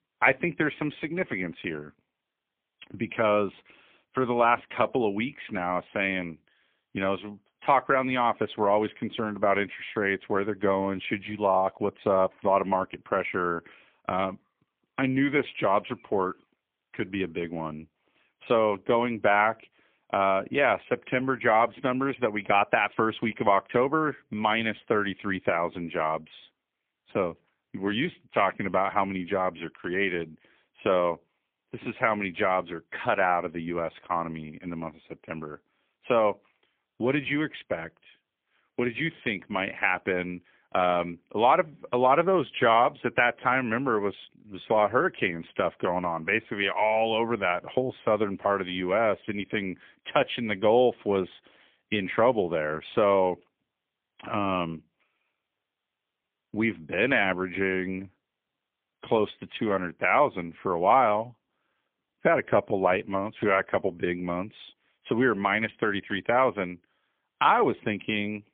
i think there's some significance here because for the last couple of weeks now, saying you know, as we talk around the office, we're always concerned about interest rates, where they're going. Should you lock? What's up? a Lot of market pressure. Uh, I knew this jobs report could be a big one. So going back, uh, yeah, September jobs numbers that we got that first week of October minus thirty three thousand jobs. So we're used to talking about how many jobs are created. So. This is how many jobs are cut out of the U.S. economy in the month of September. So, what did you expect? What did you think might happen? Um, a lot of a lot of those jobs at that time. Remember, it was, was a lot of hurricane stuff going on, basically all over that whole southern part of the U.S. Anything touching the Gulf was in trouble there. So, um, we've been averaging close to two hundred thousand for a while we've had a couple light months we've had a couple big months so we were minus 33000 i was thinking